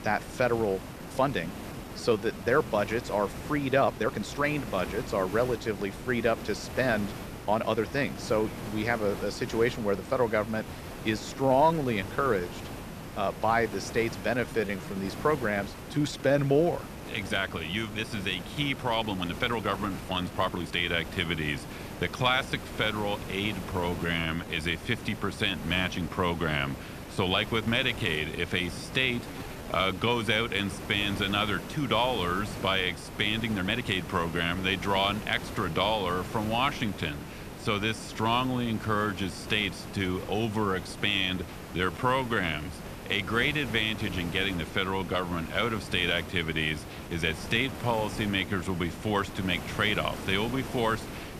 that federal funding so that their budgets are freed up, their constrained budgets are relatively freed up to spend on other things. So we have a, a situation where the federal government is strongly encouraged uh, by the states benefiting from these programs to spend more. Exactly. You've, this is a key problem when the federal government funds properly state activities. The classic federal aid program is a 50% matching program. So, like with Medicaid, if a state uh, goes out and spends another $2 by expanding their Medicaid program, they draw an extra dollar from Washington. So, this strongly encourages states to overexpand their programs. A great advantage in getting the federal government out of state activities is that state policymakers will be forced to make trade-offs they will be forced